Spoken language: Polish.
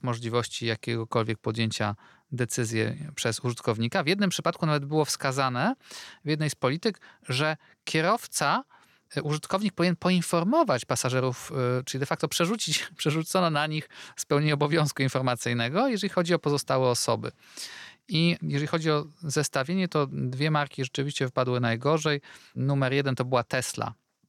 możliwości jakiegokolwiek podjęcia decyzji przez użytkownika. W jednym przypadku nawet było wskazane, w jednej z polityk, że kierowca, użytkownik powinien poinformować pasażerów, czyli de facto przerzucić, przerzucono na nich spełnienie obowiązku informacyjnego, jeżeli chodzi o pozostałe osoby. I jeżeli chodzi o zestawienie, to dwie marki rzeczywiście wpadły najgorzej. Numer jeden to była Tesla.